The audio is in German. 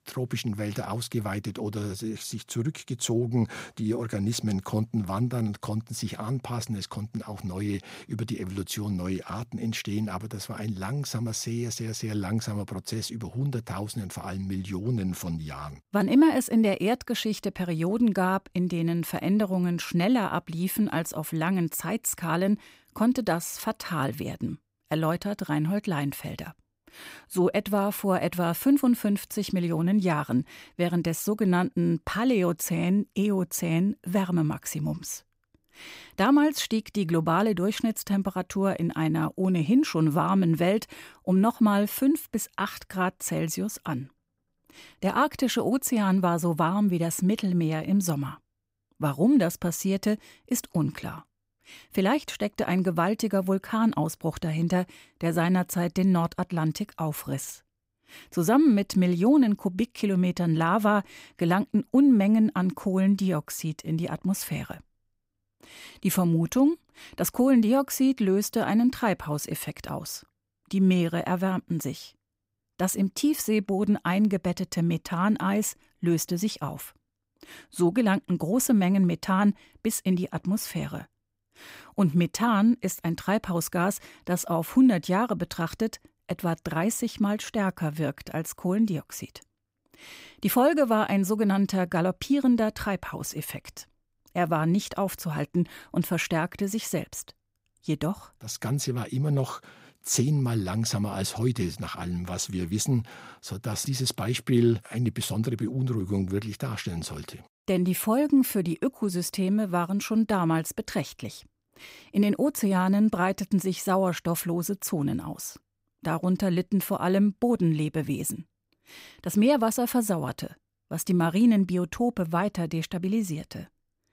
tropischen Wälder ausgeweitet oder sich zurückgezogen. Die Organismen konnten wandern und konnten sich anpassen. Es konnten auch neue, über die Evolution neue Arten entstehen. Aber das war ein langsamer, sehr, sehr, sehr langsamer Prozess über Hunderttausende und vor allem Millionen von Jahren. Wann immer es in der Erdgeschichte Perioden gab, in denen Veränderungen schneller abliefen als auf langen Zeitskalen konnte das fatal werden, erläutert Reinhold Leinfelder. So etwa vor etwa 55 Millionen Jahren, während des sogenannten paläozän eozän wärmemaximums Damals stieg die globale Durchschnittstemperatur in einer ohnehin schon warmen Welt um nochmal 5 bis 8 Grad Celsius an. Der arktische Ozean war so warm wie das Mittelmeer im Sommer. Warum das passierte, ist unklar. Vielleicht steckte ein gewaltiger Vulkanausbruch dahinter, der seinerzeit den Nordatlantik aufriss. Zusammen mit Millionen Kubikkilometern Lava gelangten Unmengen an Kohlendioxid in die Atmosphäre. Die Vermutung, das Kohlendioxid löste einen Treibhauseffekt aus. Die Meere erwärmten sich. Das im Tiefseeboden eingebettete Methaneis löste sich auf. So gelangten große Mengen Methan bis in die Atmosphäre. Und Methan ist ein Treibhausgas, das auf hundert Jahre betrachtet etwa 30 Mal stärker wirkt als Kohlendioxid. Die Folge war ein sogenannter galoppierender Treibhauseffekt. Er war nicht aufzuhalten und verstärkte sich selbst. Jedoch das Ganze war immer noch zehnmal langsamer als heute nach allem, was wir wissen, so dass dieses Beispiel eine besondere Beunruhigung wirklich darstellen sollte. Denn die Folgen für die Ökosysteme waren schon damals beträchtlich. In den Ozeanen breiteten sich sauerstofflose Zonen aus. Darunter litten vor allem Bodenlebewesen. Das Meerwasser versauerte, was die marinen Biotope weiter destabilisierte.